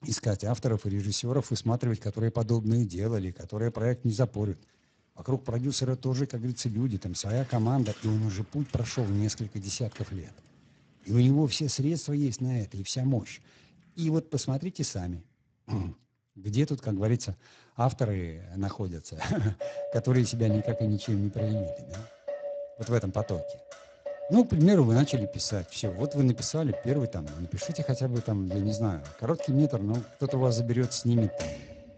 искать авторов и режиссеров, высматривать, которые подобные делали, которые проект не запорят. Вокруг продюсера тоже, как говорится, люди, там своя команда, и он уже путь прошел несколько десятков лет. И у него все средства есть на это, и вся мощь. И вот посмотрите сами, где тут, как говорится, авторы находятся, которые себя никак и ничем не проявили, да? Вот в этом потоке. Ну, к примеру, вы начали писать. Все, вот вы написали первый там, ну, напишите хотя бы там, я не знаю, короткий метр, ну, кто-то у вас заберет, снимет там.